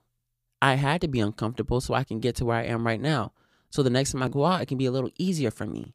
I had to be uncomfortable so I can get to where I am right now. So the next time I go out, it can be a little easier for me.